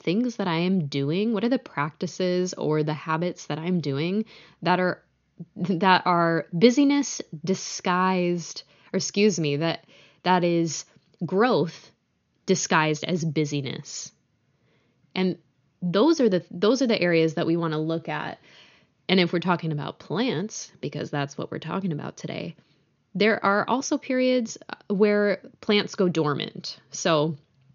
things that I am doing? What are the practices or the habits that I'm doing that are, that are busyness disguised, or excuse me, that, that is growth disguised as busyness? And those are the, those are the areas that we want to look at. And if we're talking about plants, because that's what we're talking about today. There are also periods where plants go dormant. So,